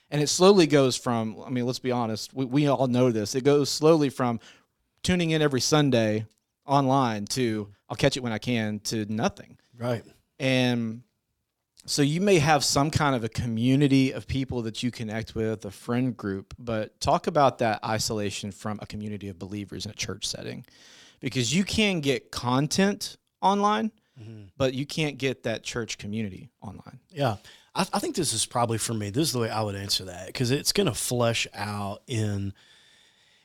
and it slowly goes from i mean let's be honest we, we all know this it goes slowly from tuning in every sunday online to I'll catch it when I can to nothing. Right. And so you may have some kind of a community of people that you connect with, a friend group, but talk about that isolation from a community of believers in a church setting. Because you can get content online, mm-hmm. but you can't get that church community online. Yeah. I, I think this is probably for me. This is the way I would answer that, because it's gonna flesh out in